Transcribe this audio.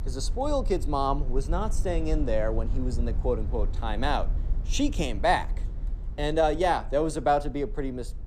the spoil kid's mom was not staying in there when he was in the quote unquote timeout. She came back. And uh, yeah, that was about to be a pretty, mis-